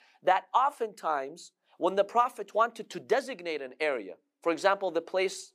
that oftentimes, when the Prophet wanted to designate an area, for example, the place